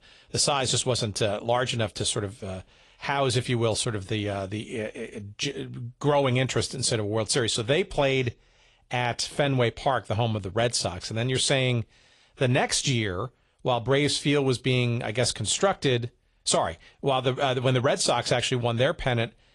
the size just wasn't uh, large enough to sort of uh, house, if you will, sort of the uh, the uh, growing interest instead of World Series. So they played at Fenway Park, the home of the Red Sox. And then you're saying the next year, while Braves Field was being, I guess, constructed, sorry, while the uh, when the Red Sox actually won their pennant.